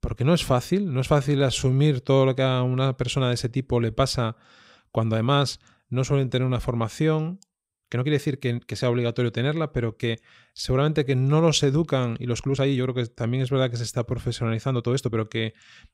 porque no es fácil. No es fácil asumir todo lo que a una persona de ese tipo le pasa cuando además no suelen tener una formación, que no quiere decir que, que sea obligatorio tenerla, pero que seguramente que no los educan, y los clubs ahí, yo creo que también es verdad que se está profesionalizando todo esto, pero que